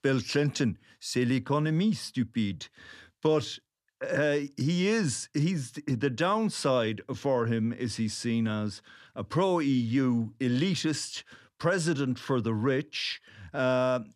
Bill Clinton, economy, stupide." But uh, he is he's the downside for him is he's seen as a pro EU elitist president for the rich uh,